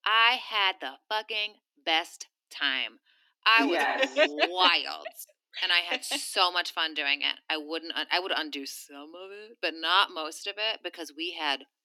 I had the fucking best time. I was yes. wild. and i had so much fun doing it i wouldn't un- i would undo some of it but not most of it because we had